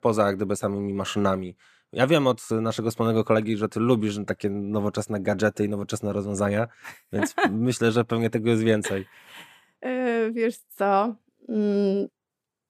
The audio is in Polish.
poza jak gdyby samymi maszynami. Ja wiem od naszego wspólnego kolegi, że ty lubisz takie nowoczesne gadżety i nowoczesne rozwiązania, więc myślę, że pewnie tego jest więcej. Wiesz co?